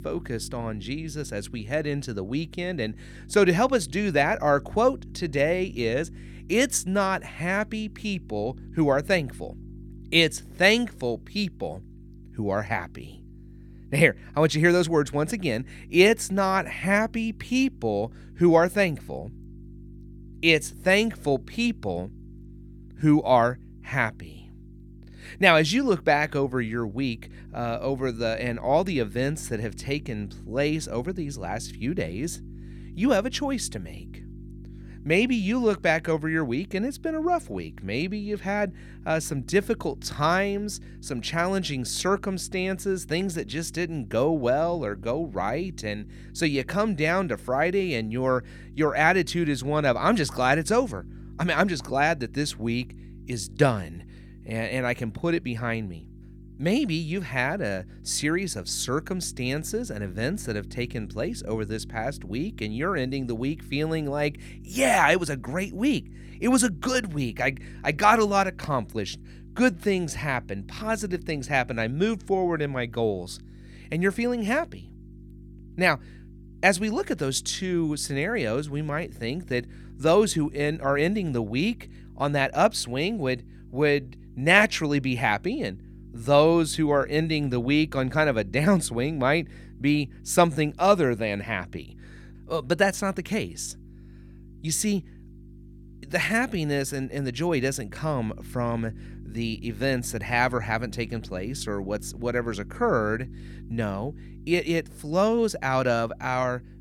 focused on Jesus as we head into the weekend. And so to help us do that, our quote today is, "It's not happy people who are thankful. It's thankful people who are happy." Now here, I want you to hear those words once again. It's not happy people who are thankful. It's thankful people who are happy now as you look back over your week uh, over the and all the events that have taken place over these last few days you have a choice to make maybe you look back over your week and it's been a rough week maybe you've had uh, some difficult times some challenging circumstances things that just didn't go well or go right and so you come down to friday and your your attitude is one of i'm just glad it's over i mean i'm just glad that this week is done and, and I can put it behind me. Maybe you've had a series of circumstances and events that have taken place over this past week, and you're ending the week feeling like, yeah, it was a great week. It was a good week. I, I got a lot accomplished. Good things happened. Positive things happened. I moved forward in my goals, and you're feeling happy. Now, as we look at those two scenarios, we might think that those who end, are ending the week on that upswing would, would naturally be happy and those who are ending the week on kind of a downswing might be something other than happy uh, but that's not the case you see the happiness and, and the joy doesn't come from the events that have or haven't taken place or what's whatever's occurred no it, it flows out of our